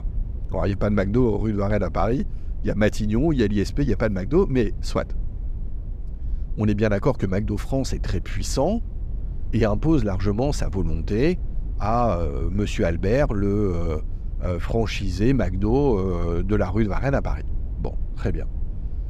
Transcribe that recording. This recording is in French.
il n'y a pas de McDo, rue de Varennes à Paris. Il y a Matignon, il y a l'ISP, il n'y a pas de McDo. Mais soit. On est bien d'accord que McDo France est très puissant et impose largement sa volonté à euh, Monsieur Albert, le euh, franchisé, McDo, euh, de la rue de Varennes à Paris. Bon, très bien.